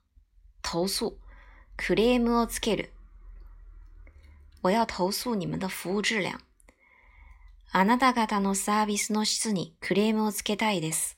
。投诉、クレームをつける。我要投诉你们的服务质量。あなた方のサービスの質にクレームをつけたいです